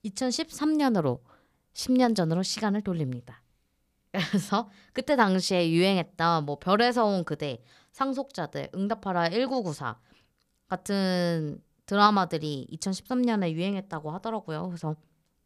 2013년으로 10년 전으로 시간을 돌립니다. 그래서 그때 당시에 유행했던 뭐 별에서 온 그대, 상속자들, 응답하라 1994 같은 드라마들이 2013년에 유행했다고 하더라고요. 그래서